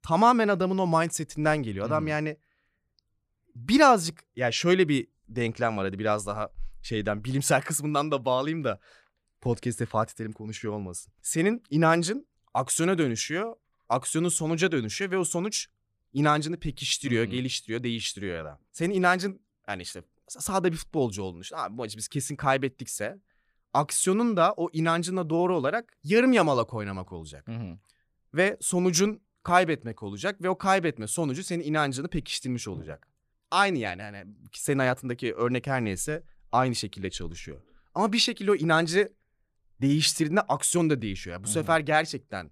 tamamen adamın o mindsetinden geliyor. Adam hmm. yani birazcık ya yani şöyle bir denklem var hadi biraz daha şeyden bilimsel kısmından da bağlayayım da podcast'te Fatih Terim konuşuyor olmasın. Senin inancın aksiyona dönüşüyor. Aksiyonun sonuca dönüşüyor ve o sonuç inancını pekiştiriyor, Hı-hı. geliştiriyor, değiştiriyor ya da. Senin inancın yani işte sah- sahada bir futbolcu olmuş. işte bu maçı biz kesin kaybettikse aksiyonun da o inancına doğru olarak yarım yamalak oynamak olacak. Hı-hı. Ve sonucun kaybetmek olacak ve o kaybetme sonucu senin inancını pekiştirmiş olacak. Hı-hı. Aynı yani hani senin hayatındaki örnek her neyse aynı şekilde çalışıyor. Ama bir şekilde o inancı değiştirdiğinde aksiyon da değişiyor. Yani bu hmm. sefer gerçekten